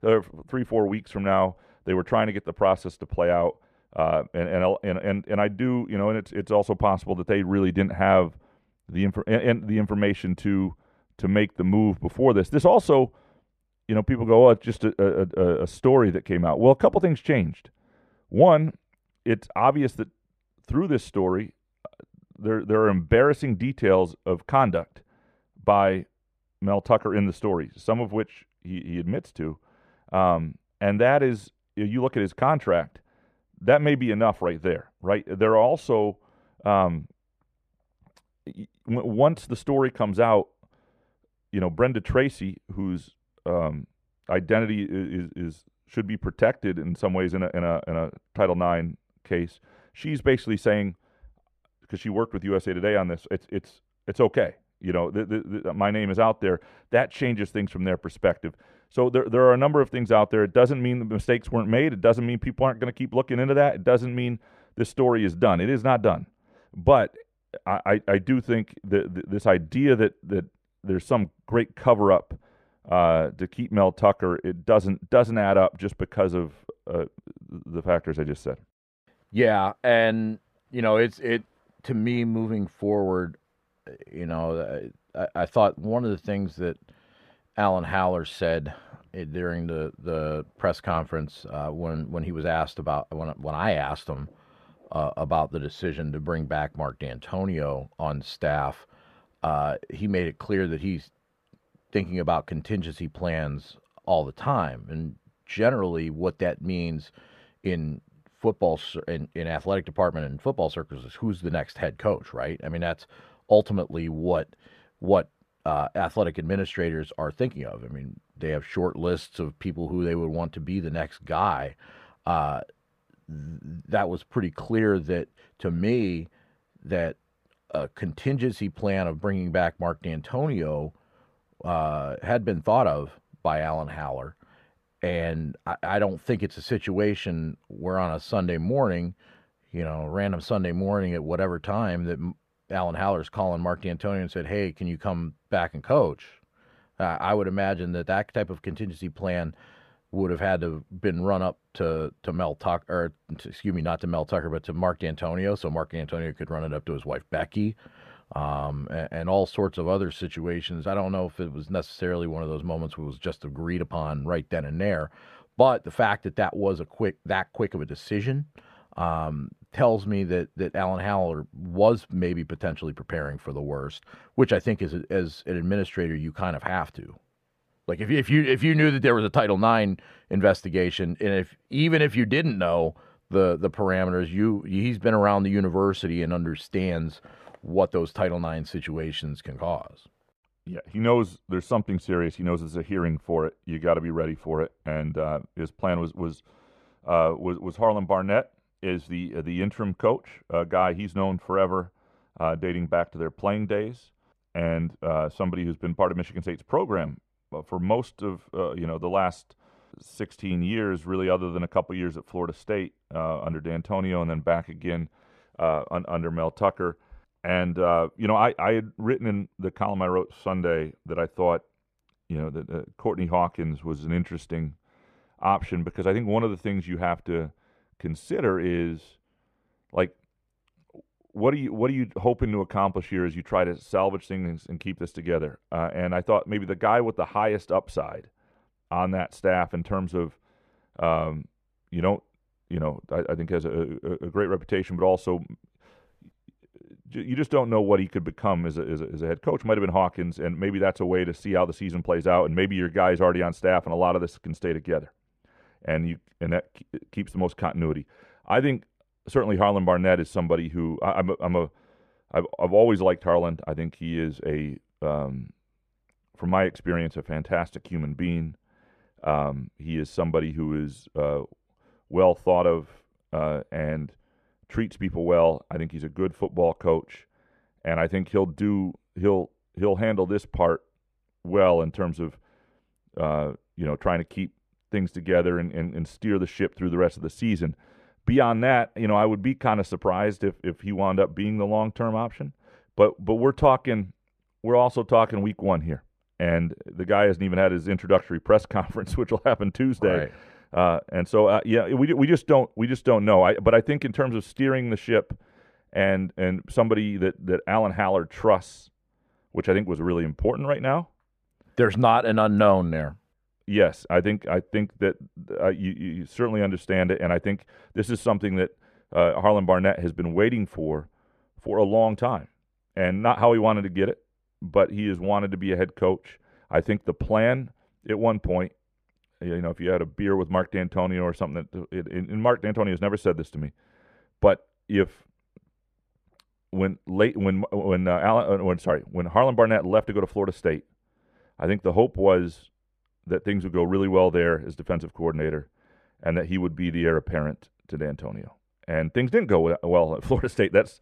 uh, three, four weeks from now. They were trying to get the process to play out. Uh, and, and, and, and I do, you know, and it's, it's also possible that they really didn't have the infor- and the information to to make the move before this. This also, you know, people go, oh, it's just a, a, a story that came out. Well, a couple things changed. One, it's obvious that through this story, there, there are embarrassing details of conduct by mel tucker in the story some of which he, he admits to um, and that is if you look at his contract that may be enough right there right there are also um, once the story comes out you know brenda tracy whose um, identity is, is should be protected in some ways in a, in a, in a title ix case she's basically saying because she worked with usa today on this it's, it's, it's okay you know, the, the, the, my name is out there. That changes things from their perspective. So there, there are a number of things out there. It doesn't mean the mistakes weren't made. It doesn't mean people aren't going to keep looking into that. It doesn't mean the story is done. It is not done. But I, I, I do think that, that this idea that that there's some great cover up uh, to keep Mel Tucker, it doesn't doesn't add up just because of uh, the factors I just said. Yeah, and you know, it's it to me moving forward. You know, I, I thought one of the things that Alan Haller said during the, the press conference uh, when when he was asked about when, when I asked him uh, about the decision to bring back Mark Dantonio on staff, uh, he made it clear that he's thinking about contingency plans all the time. And generally, what that means in football in in athletic department and football circles is who's the next head coach, right? I mean that's ultimately what what uh, athletic administrators are thinking of i mean they have short lists of people who they would want to be the next guy uh, th- that was pretty clear that to me that a contingency plan of bringing back mark dantonio uh, had been thought of by alan haller and I, I don't think it's a situation where on a sunday morning you know random sunday morning at whatever time that Alan Haller's calling Mark D'Antonio and said, "Hey, can you come back and coach?" Uh, I would imagine that that type of contingency plan would have had to have been run up to to Mel Tucker, or to, excuse me, not to Mel Tucker, but to Mark D'Antonio, so Mark D'Antonio could run it up to his wife Becky, um, and, and all sorts of other situations. I don't know if it was necessarily one of those moments where it was just agreed upon right then and there, but the fact that that was a quick that quick of a decision. Um, tells me that that alan haller was maybe potentially preparing for the worst which i think is as, as an administrator you kind of have to like if you, if you if you knew that there was a title ix investigation and if even if you didn't know the the parameters you he's been around the university and understands what those title ix situations can cause yeah he knows there's something serious he knows there's a hearing for it you got to be ready for it and uh his plan was was uh was, was harlan barnett is the, uh, the interim coach, a guy he's known forever, uh, dating back to their playing days, and uh, somebody who's been part of michigan state's program for most of, uh, you know, the last 16 years, really other than a couple years at florida state uh, under dantonio and then back again uh, un- under mel tucker. and, uh, you know, I-, I had written in the column i wrote sunday that i thought, you know, that uh, courtney hawkins was an interesting option because i think one of the things you have to, Consider is like what are you what are you hoping to accomplish here as you try to salvage things and keep this together? Uh, and I thought maybe the guy with the highest upside on that staff in terms of um, you don't know, you know I, I think has a, a, a great reputation, but also you just don't know what he could become as a, as, a, as a head coach. Might have been Hawkins, and maybe that's a way to see how the season plays out. And maybe your guy's already on staff, and a lot of this can stay together. And you and that keeps the most continuity I think certainly Harlan Barnett is somebody who I, I'm, a, I'm a I've, I've always liked Harlan I think he is a um, from my experience a fantastic human being um, he is somebody who is uh, well thought of uh, and treats people well I think he's a good football coach and I think he'll do he'll he'll handle this part well in terms of uh, you know trying to keep things together and, and, and steer the ship through the rest of the season. beyond that, you know I would be kind of surprised if, if he wound up being the long-term option but but we're talking we're also talking week one here and the guy hasn't even had his introductory press conference which will happen Tuesday. Right. Uh, and so uh, yeah we, we just don't we just don't know I, but I think in terms of steering the ship and and somebody that, that Alan Hallard trusts, which I think was really important right now, there's not an unknown there. Yes, I think I think that uh, you, you certainly understand it, and I think this is something that uh, Harlan Barnett has been waiting for for a long time, and not how he wanted to get it, but he has wanted to be a head coach. I think the plan at one point, you know, if you had a beer with Mark Dantonio or something, and Mark Dantonio has never said this to me, but if when late when when, uh, Alan, when sorry, when Harlan Barnett left to go to Florida State, I think the hope was. That things would go really well there as defensive coordinator and that he would be the heir apparent to D'Antonio. And things didn't go well at Florida State. That's